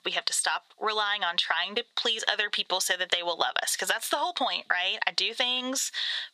we have to stop relying on trying to please other people so that they will love us. Cause that's the whole point, right? I do things